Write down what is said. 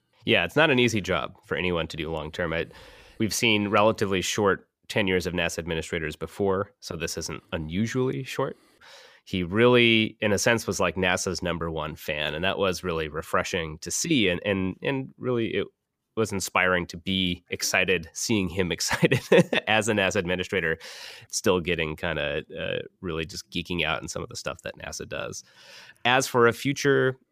Yeah, it's not an easy job for anyone to do long term. We've seen relatively short tenures of NASA administrators before, so this isn't unusually short. He really, in a sense, was like NASA's number one fan, and that was really refreshing to see. and, and, and really it was inspiring to be excited seeing him excited as a NASA administrator, still getting kind of uh, really just geeking out in some of the stuff that NASA does. As for a future